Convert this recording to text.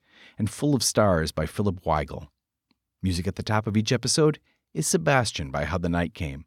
and Full of Stars by Philip Weigel. Music at the top of each episode is Sebastian by How the Night Came,